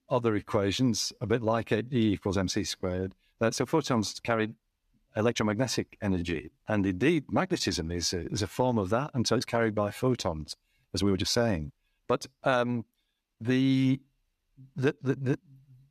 other equations, a bit like E equals mc squared. Uh, so photons carry electromagnetic energy, and indeed magnetism is a, is a form of that, and so it's carried by photons, as we were just saying. But um, the, the